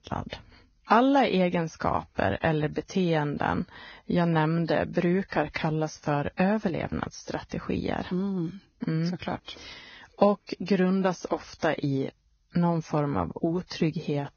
Alla egenskaper eller beteenden jag nämnde brukar kallas för överlevnadsstrategier. Mm. Mm, såklart. Och grundas ofta i någon form av